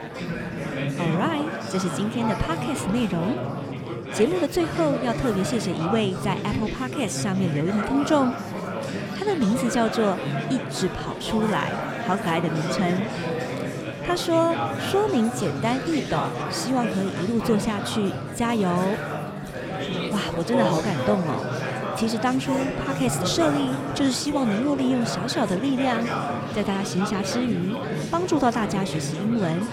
。All right，这是今天的 Podcast 内容。节目的最后要特别谢谢一位在 Apple Podcast 上面留言的听众，他的名字叫做一直跑出来，好可爱的名称。他说说明简单易懂，希望可以一路做下去，加油！哇，我真的好感动哦。其实当初 Parkes 的设立，就是希望能够利用小小的力量，在大家闲暇之余，帮助到大家学习英文